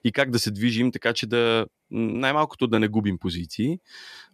и как да се движим, така че да най-малкото да не губим позиции.